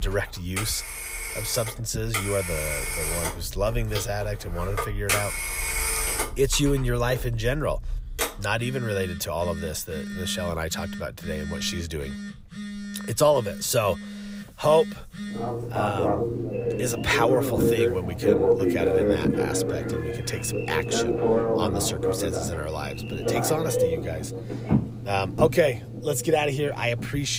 direct use of substances, you are the the one who's loving this addict and wanting to figure it out. It's you and your life in general, not even related to all of this that Michelle and I talked about today and what she's doing it's all of it. So, hope um is a powerful thing when we can look at it in that aspect and we can take some action on the circumstances in our lives, but it takes honesty, you guys. Um okay, let's get out of here. I